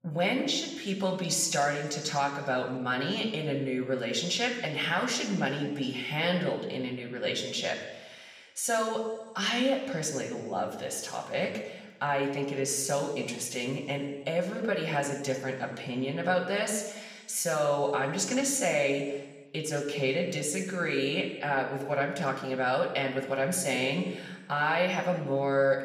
when should people be starting to talk about money in a new relationship and how should money be handled in a new relationship? So I personally love this topic. I think it is so interesting, and everybody has a different opinion about this. So I'm just going to say it's okay to disagree uh, with what I'm talking about and with what I'm saying. I have a more